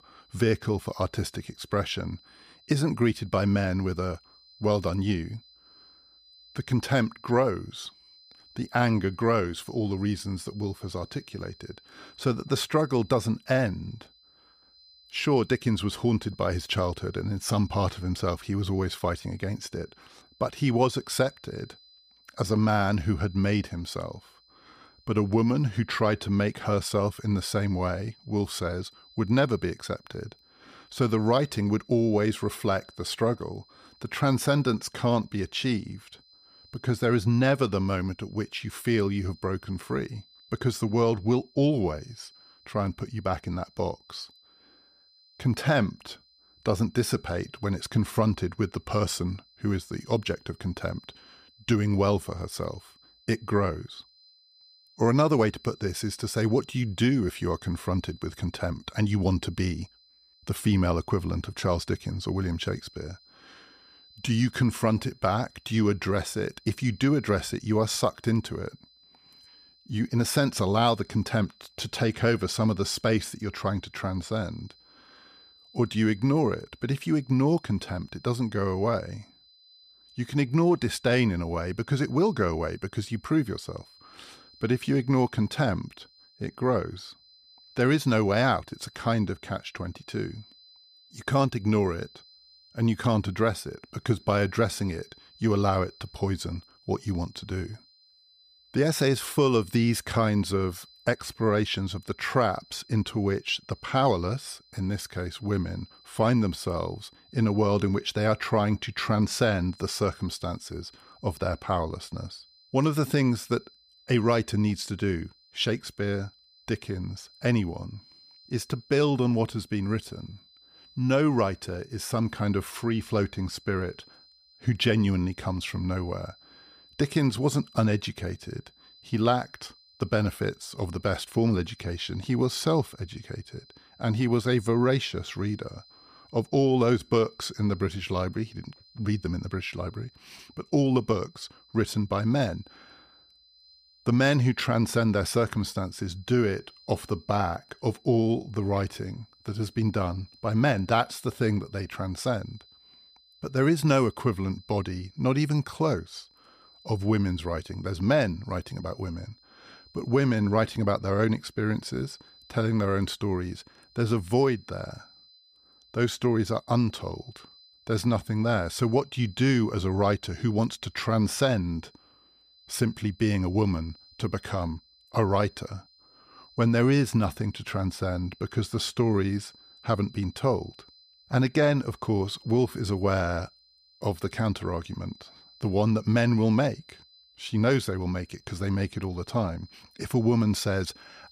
vehicle for artistic expression isn't greeted by men with a well done you. The contempt grows, the anger grows for all the reasons that Wolfe has articulated, so that the struggle doesn't end. Sure, Dickens was haunted by his childhood, and in some part of himself, he was always fighting against it. But he was accepted as a man who had made himself. But a woman who tried to make herself in the same way, Wolfe says, would never be accepted. So the writing would always reflect the struggle. The transcendence can't be achieved because there is never the moment at which you feel you have broken free, because the world will always try and put you back in that box. Contempt doesn't dissipate when it's confronted with the person who is the object of contempt doing well for herself. It grows. Or another way to put this is to say, what do you do if you are confronted with contempt and you want to be the female equivalent of Charles Dickens or William Shakespeare? Do you confront it back? Do you address it? If you do address it, you are sucked into it. You, in a sense, allow the contempt to take over some of the space that you're trying to transcend. Or do you ignore it? But if you ignore contempt, it doesn't go away. You can ignore disdain in a way because it will go away because you prove yourself. But if you ignore contempt, it grows. There is no way out. It's a kind of catch 22. You can't ignore it and you can't address it because by addressing it, you allow it to poison what you want to do. The essay is full of these kinds of explorations of the traps into which the powerless, in this case women, find themselves in a world in which they are trying to transcend the circumstances of their powerlessness. One of the things that a writer needs to do, Shakespeare, Dickens, anyone, is to build on what has been written. No writer is some kind of free floating spirit who genuinely comes from nowhere. Dickens wasn't uneducated. He lacked the benefits of the best formal education. He was self educated and he was a voracious reader of all those books in the British Library. He didn't read them in the British Library, but all the books written by men. The men who transcend their circumstances do it off the back of all the writing that has been done by men. That's the thing that they transcend. But there is no equivalent body, not even close. Of women's writing. There's men writing about women, but women writing about their own experiences, telling their own stories. There's a void there. Those stories are untold. There's nothing there. So, what do you do as a writer who wants to transcend simply being a woman to become a writer when there is nothing to transcend because the stories haven't been told? And again, of course, Wolf is aware of the counter argument the one that men will make she knows they will make it because they make it all the time if a woman says